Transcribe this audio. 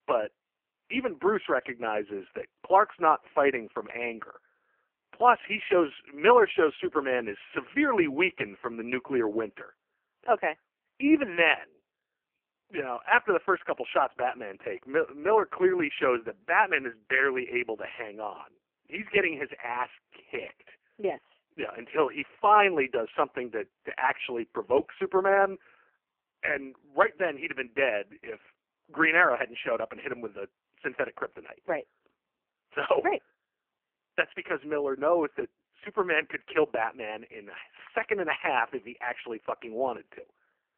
but even Bruce recognizes that Clark's not fighting from anger. Plus, he shows, Miller shows Superman is severely weakened from the nuclear winter. Okay. Even then, you know, after the first couple shots Batman take, Mil- Miller clearly shows that Batman is barely able to hang on. He's getting his ass kicked. Yes. Yeah, until he finally does something to, to actually provoke Superman. And right then, he'd have been dead if Green Arrow hadn't showed up and hit him with a synthetic kryptonite. Right. So, right. that's because Miller knows that Superman could kill Batman in a second and a half if he actually fucking wanted to.